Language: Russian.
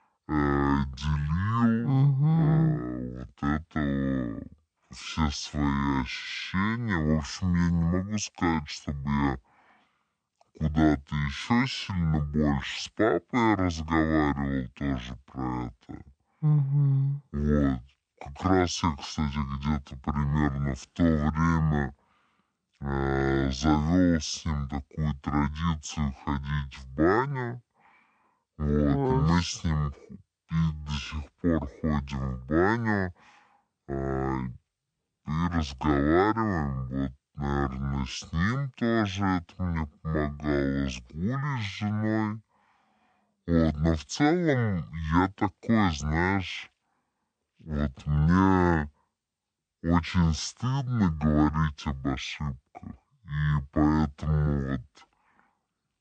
делил uh-huh. вот это все свои ощущения. В общем, я не могу сказать, чтобы я... Куда-то еще сильно больше. С папой я разговаривал тоже про это. Mm-hmm. Вот. Как раз я, кстати, где-то примерно в то время э, завел с ним такую традицию ходить в баню. Вот. Mm-hmm. И мы с ним до сих пор ходим в баню э, и разговариваем. Вот, наверное, с ним тоже это мне помогало, с гулей, с женой. Вот. Но в целом, я такой, знаешь, вот мне очень стыдно говорить об ошибках. И поэтому вот